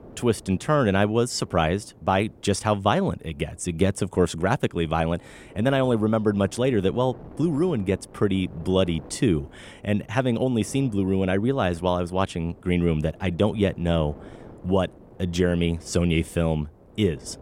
twist and turn. And I was surprised by just how violent it gets. It gets, of course, graphically violent. And then I only remembered much later that, well, Blue Ruin gets pretty bloody too. And having only seen Blue Ruin, I realized while I was watching Green Room that I don't yet know what a Jeremy Sonier film is.